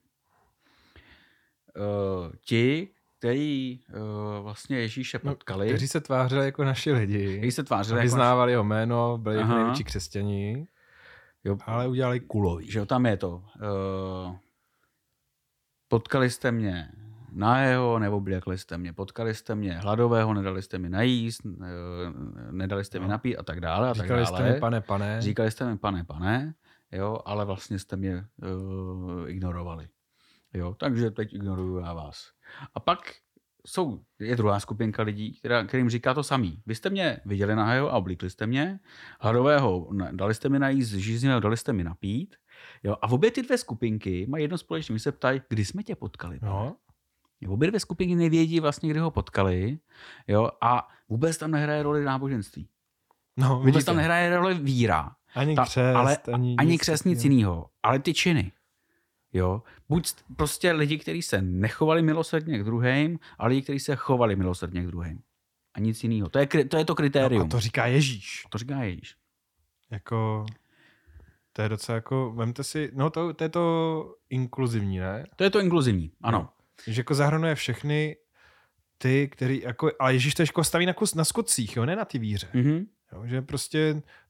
Uh, ti, který uh, vlastně Ježíše potkali. No, kteří se tvářili jako naši lidi. Vyznávali jako jeho naši... jméno, byli jeho největší křesťaní. Ale udělali kulový. Tam je to. Uh, potkali jste mě na jeho, nebo blíhali jste mě. Potkali jste mě hladového, nedali jste mi najíst, uh, nedali jste no. mi napít a tak dále. Říkali a tak dále. jste mi pane, pane. Říkali jste mi pane, pane, Jo, ale vlastně jste mě uh, ignorovali. Jo, Takže teď ignoruju já vás. A pak jsou, je druhá skupinka lidí, která, kterým říká to samý. Vy jste mě viděli na hajo a oblíkli jste mě. Hadového, ne, dali jste mi na s žizněho dali jste mi napít. Jo. a obě ty dvě skupinky mají jedno společné. My se ptají, kdy jsme tě potkali. No. Jo, obě dvě skupinky nevědí vlastně, kdy ho potkali. Jo. a vůbec tam nehraje roli náboženství. No, vůbec ne. tam nehraje roli víra. Ani Ta, křest, křes nic jiného. Ale ty činy. Jo? Buď prostě lidi, kteří se nechovali milosrdně k druhým, ale lidi, kteří se chovali milosrdně k druhým. A nic jiného. To je, to, je to kritérium. a to říká Ježíš. A to říká Ježíš. Jako, to je docela jako, vemte si, no to, to je to inkluzivní, ne? To je to inkluzivní, no. ano. Že jako zahrnuje všechny ty, který, jako, ale Ježíš to ještě jako staví na, kus, na skutcích, jo, ne na ty víře. Mm-hmm. Že prostě,